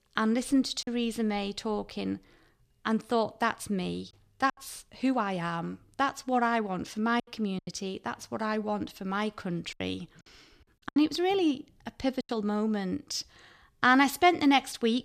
and listened to Theresa May talking and thought that's me that's who i am that's what i want for my community that's what i want for my country and it was really a pivotal moment and i spent the next week